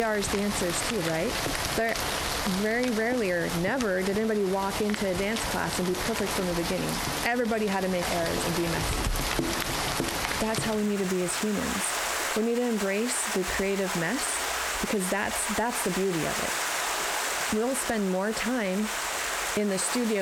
are as dancers too right there very rarely or never did anybody walk into a dance class and be perfect from the beginning everybody had to make errors and be messy that's how we need to be as humans we need to embrace the creative mess because that's that's the beauty of it we will spend more time in the